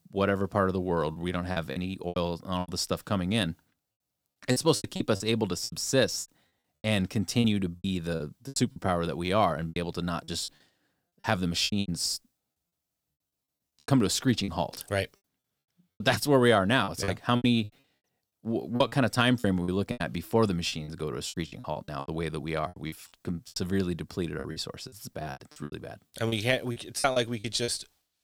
whatever part of the world, we don't have any oil and all this stuff coming in. It's supposed to keep us able to subsist and continue to be the, the superpower that we are and be able to not just have the machines come to a screeching halt. Right. But that's where we are now. It's yeah. like, how many. What kind of time frame are we looking at before the machines go to a screeching halt? Now, the way that we are, we've severely depleted our resources. It's bad. It's really bad. And we can't. we It's not like we could just